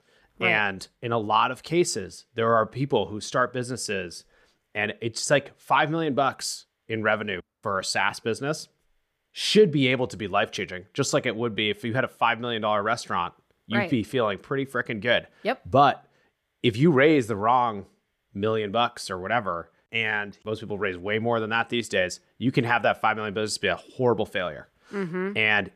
and in a lot of cases there are people who start businesses and it's like five million bucks in revenue for a saas business should be able to be life-changing just like it would be if you had a five million dollar restaurant you'd right. be feeling pretty freaking good yep but if you raise the wrong million bucks or whatever, and most people raise way more than that these days, you can have that five million business be a horrible failure. Mm-hmm. And